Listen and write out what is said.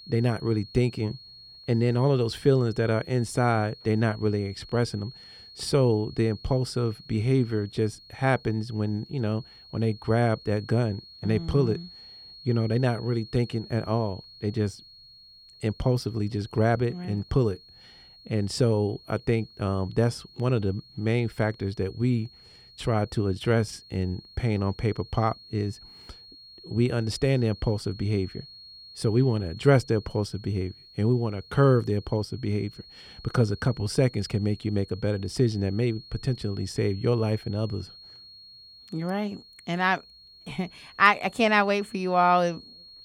they're not really thinking and then all of those feelings that are inside they're not really expressing them so the impulsive behavior just happens when you know when they grab that gun and they mm-hmm. pull it you know they're not really thinking at all they just impulsively just grab it right. and pull it and so i think um, that's one of the main factors that we try to address in pain on paper pop is we understand the impulsive behavior so we want to address their impulsive behavior and we want to curve their impulsive behavior because a couple seconds can make you make a better decision that may potentially save your life and others you're right and I, I i cannot wait for you all